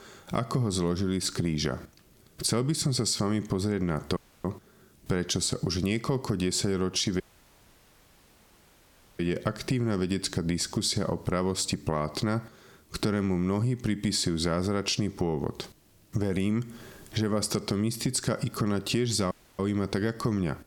ako ho zložili z kríža. Chcel by som sa s vami pozrieť na to, prečo sa už niekoľko desaťročí vede aktívna vedecká diskusia o pravosti plátna, ktorému mnohí pripisujú zázračný pôvod. Verím, že vás táto mystická ikona tiež zaujíma tak ako mňa.